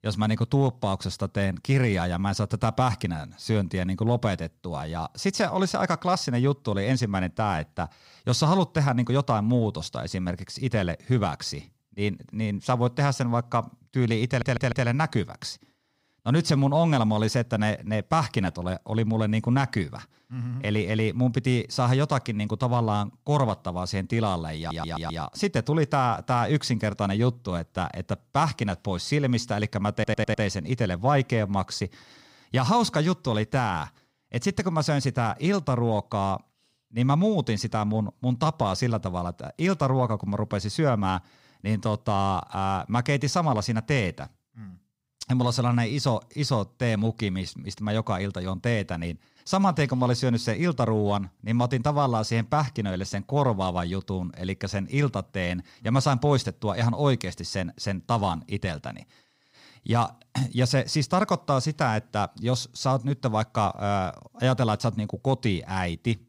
jos mä niinku teen kirjaa ja mä en saa tätä pähkinän syöntiä niinku lopetettua. Ja sit se oli se aika klassinen juttu, oli ensimmäinen tämä, että jos sä haluat tehdä niin kuin jotain muutosta esimerkiksi itselle hyväksi, niin, niin sä voit tehdä sen vaikka tyyli itselle näkyväksi. No nyt se mun ongelma oli se, että ne, ne pähkinät oli, oli mulle niinku näkyvä. Mm-hmm. Eli, eli mun piti saada jotakin niinku tavallaan korvattavaa siihen tilalle. Ja sitten tuli tämä tää yksinkertainen juttu, että, että pähkinät pois silmistä, eli mä tein sen itselle vaikeammaksi. Ja hauska juttu oli tämä, että sitten kun mä söin sitä iltaruokaa, niin mä muutin sitä mun, mun tapaa sillä tavalla, että iltaruoka, kun mä rupesin syömään, niin tota, ää, mä keitin samalla siinä teetä. Niin mulla on sellainen iso, iso teemuki, mistä mä joka ilta juon teetä, niin saman tien kun mä olin syönyt sen iltaruuan, niin mä otin tavallaan siihen pähkinöille sen korvaavan jutun, eli sen iltateen, ja mä sain poistettua ihan oikeasti sen, sen tavan iteltäni. Ja, ja se siis tarkoittaa sitä, että jos sä oot nyt vaikka, ää, ajatellaan, että sä oot niin kotiäiti,